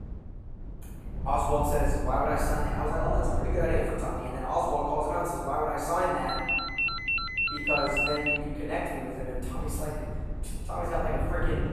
oswald says why would i sign that i was like oh that's a pretty good idea for tommy and then oswald calls him out and says why would i sign that because then you could connect me with him and Tommy's like Tommy's got like a freaking